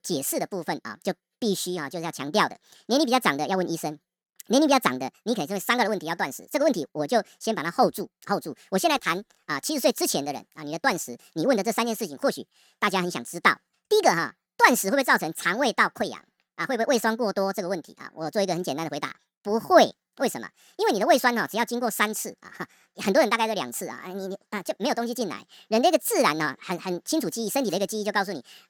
解释的部分啊，就必须啊，就是要强调的，年龄比较长的要问医生，年龄比较长的，你可能认为三个的问题要断食，这个问题我就先把它 hold 住，hold 住，我先来谈。啊，七十岁之前的人啊，你的断食，你问的这三件事情，或许大家很想知道。第一个哈，断、啊、食会不会造成肠胃道溃疡啊？会不会胃酸过多这个问题啊？我做一个很简单的回答，不会。为什么？因为你的胃酸呢，只要经过三次啊，很多人大概都两次啊，你你啊就没有东西进来。人的一个自然呢，很很清楚记忆，身体的一个记忆就告诉你。